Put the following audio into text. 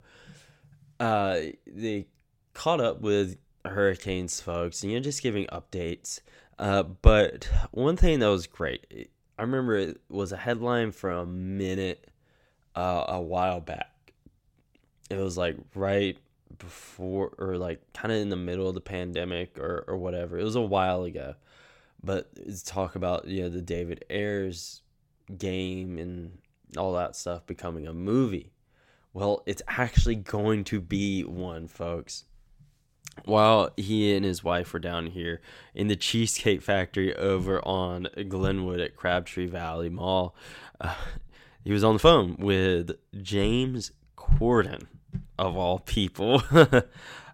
they caught up with Hurricanes folks and, you know, just giving updates. Uh, but one thing that was great, I remember it was a headline from a minute uh, a while back. It was like right before or like kind of in the middle of the pandemic or, or whatever. It was a while ago. But it's talk about you know, the David Ayers game and all that stuff becoming a movie. Well, it's actually going to be one, folks. While he and his wife were down here in the Cheesecake Factory over on Glenwood at Crabtree Valley Mall, uh, he was on the phone with James Corden of all people.